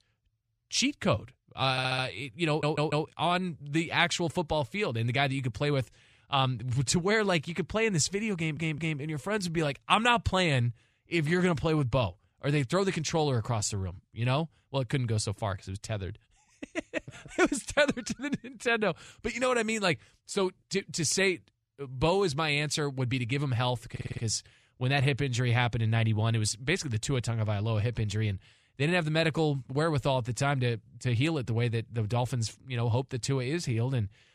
cheat code uh, you know on the actual football field and the guy that you could play with um, to where like you could play in this video game and your friends would be like i'm not playing if you're going to play with bo or they'd throw the controller across the room you know well it couldn't go so far because it was tethered it was tethered to the Nintendo, but you know what I mean. Like, so to, to say, Bo is my answer would be to give him health because when that hip injury happened in '91, it was basically the Tua Tagovailoa hip injury, and they didn't have the medical wherewithal at the time to to heal it the way that the Dolphins, you know, hope that Tua is healed. And